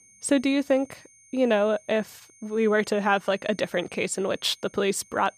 so do you think you know if we were to have like a different case in which the police brought